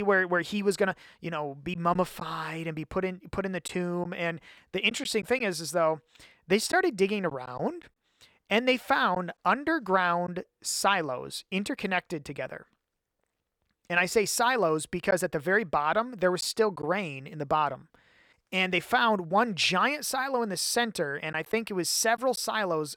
where, where he was gonna, you know, be mummified and be put in, put in the tomb. And the interesting thing is is though they started digging around and they found underground silos interconnected together. And I say silos because at the very bottom, there was still grain in the bottom. And they found one giant silo in the center, and I think it was several silos